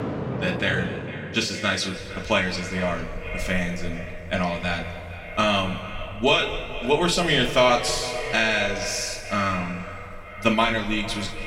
that they're just as nice with the players as they are the fans and and all of that um what what were some of your thoughts as um the minor leagues was